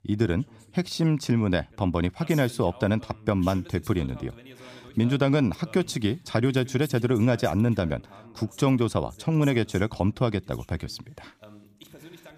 이들은 핵심 질문에 번번이 확인할 수 없다는 답변만 되풀이했는데요. 민주당은 학교 측이 자료 제출에 제대로 응하지 않는다면 국정조사와 청문회 개최를 검토하겠다고 밝혔습니다.